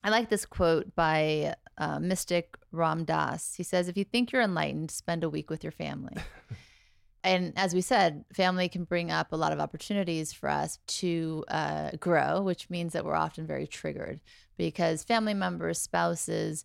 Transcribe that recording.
I like this quote by uh, mystic Ram Das. He says If you think you're enlightened, spend a week with your family. And as we said, family can bring up a lot of opportunities for us to uh, grow, which means that we're often very triggered because family members, spouses,